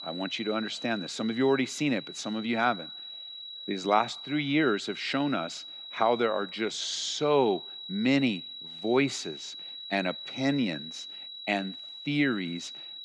I want you to understand this. Some of you already seen it, but some of you haven't. These last 3 years have shown us how there are just so many voices and opinions and theories